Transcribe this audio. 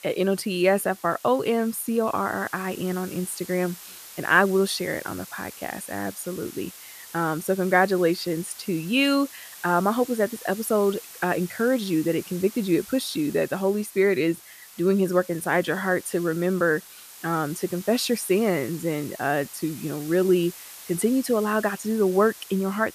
at n-o-t-e-s f-r-o-m c-o-r-r-i-n on instagram and i will share it on the podcast absolutely um, so congratulations to you uh, my hope was that this episode uh, encouraged you that it convicted you it pushed you that the holy spirit is doing his work inside your heart to remember um, to confess your sins and uh, to you know really continue to allow god to do the work in your heart